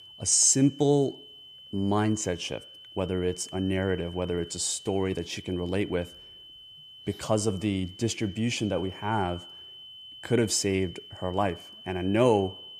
a simple mindset shift, whether it's a narrative, whether it's a story that she can relate with, because of the distribution that we have, could have saved her life. And I know